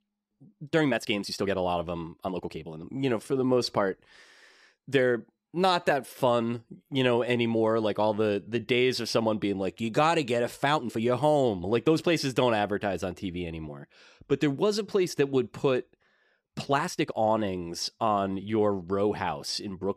during Mets games, you still get a lot of them on local cable and, you know, for the most part they're not that fun, you know, anymore like all the the days of someone being like you got to get a fountain for your home. Like those places don't advertise on TV anymore. But there was a place that would put plastic awnings on your row house in